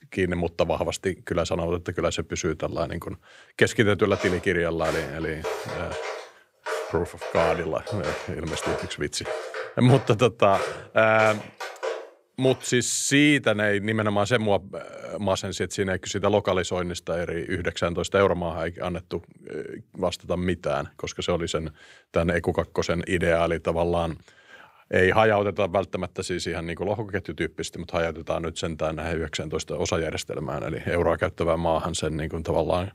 kiinni, mutta vahvasti kyllä sanovat, että kyllä se pysyy tällainen niin tilikirjalla, eli, eli proof of cardilla, ilmeisesti yksi vitsi. mutta tota, ää, mutta siis siitä ei nimenomaan se mua masensi, että siinä ei sitä lokalisoinnista eri 19 euromaa ei annettu vastata mitään, koska se oli sen tämän eq kakkosen idea, eli tavallaan ei hajauteta välttämättä siis ihan niin lohkoketjutyyppisesti, mutta hajautetaan nyt sen näihin 19 osajärjestelmään, eli euroa käyttävään maahan sen niin kuin tavallaan